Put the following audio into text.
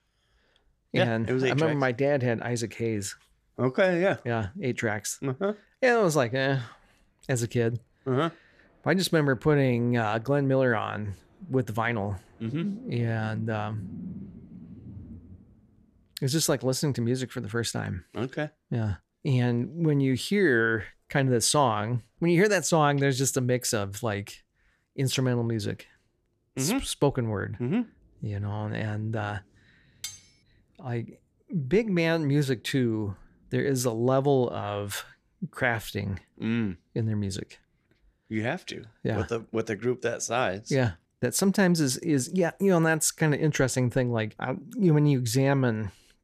yeah. It was. I tracks. remember my dad had Isaac Hayes. Okay. Yeah. Yeah. Eight tracks. Mm-hmm. And It was like, eh, as a kid. Uh-huh. I just remember putting uh, Glenn Miller on with the vinyl mm-hmm. and um, it was just like listening to music for the first time. Okay. Yeah. And when you hear kind of this song, when you hear that song, there's just a mix of like instrumental music, mm-hmm. sp- spoken word, mm-hmm. you know, and like uh, big man music too. There is a level of crafting mm. in their music. You have to, yeah. With a with a group that size, yeah. That sometimes is is yeah. You know, and that's kind of interesting thing. Like uh, you know, when you examine